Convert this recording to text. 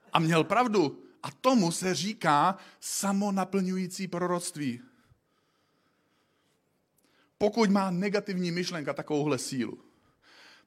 A měl pravdu. A tomu se říká samonaplňující proroctví. Pokud má negativní myšlenka takovouhle sílu,